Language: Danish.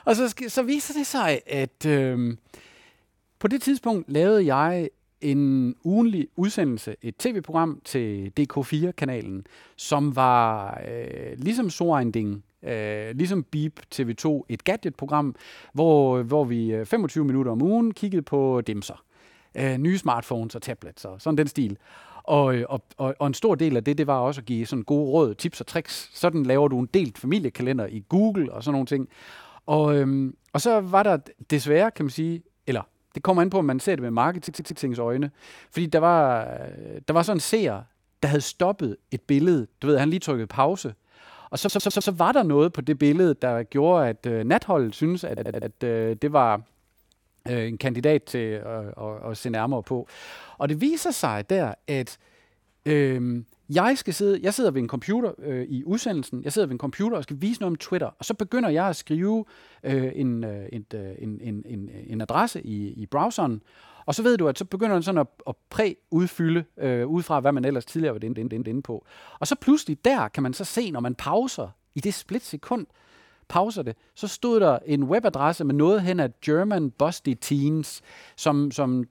Og, så, og så, så viser det sig, at... Øhm, på det tidspunkt lavede jeg en ugenlig udsendelse, et tv-program til DK4-kanalen, som var øh, ligesom ding, øh, ligesom Beep TV 2, et gadget-program, hvor, hvor vi øh, 25 minutter om ugen kiggede på dimser. Øh, nye smartphones og tablets og sådan den stil. Og, øh, og, og en stor del af det, det var også at give sådan gode råd, tips og tricks. Sådan laver du en delt familiekalender i Google og sådan nogle ting. Og, øh, og så var der desværre, kan man sige, eller... Det kommer an på, at man ser det med marketingsøjne. Fordi der var, der var sådan en seer, der havde stoppet et billede. Du ved, han lige trykkede pause. Og så var der noget på det billede, der gjorde, at, at, at natholdet synes, at, at det var en kandidat til at, at, at se nærmere på. Og det viser sig der, at, at, at jeg skal sidde, at jeg sidder ved en computer i udsendelsen. Jeg sidder ved en computer og skal vise noget om Twitter. Og så begynder jeg at skrive en, en, en, en, en adresse i, i browseren. Og så ved du, at så begynder den sådan at, at præudfylde øh, ud fra, hvad man ellers tidligere var inde på. Og så pludselig, der kan man så se, når man pauser i det splitsekund, pauser det, så stod der en webadresse med noget hen af German Busty Teens, som, som